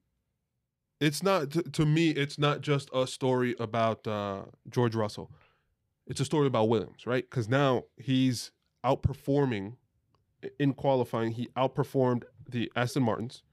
It's not to, to me. It's not just a story about uh, George Russell. It's a story about Williams, right? Because now he's outperforming. In qualifying, he outperformed the Aston Martin's